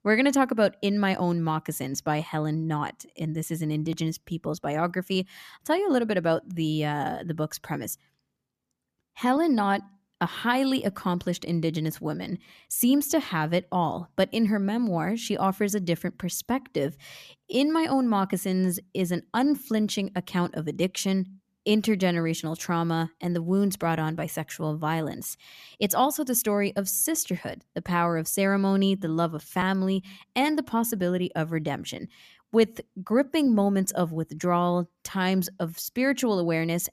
we're going to talk about In My Own Moccasins by Helen Knott, and this is an Indigenous people's biography. I'll tell you a little bit about the uh, the book's premise. Helen Knott, a highly accomplished Indigenous woman, seems to have it all, but in her memoir, she offers a different perspective. In My Own Moccasins is an unflinching account of addiction. Intergenerational trauma and the wounds brought on by sexual violence. It's also the story of sisterhood, the power of ceremony, the love of family, and the possibility of redemption. With gripping moments of withdrawal, times of spiritual awareness,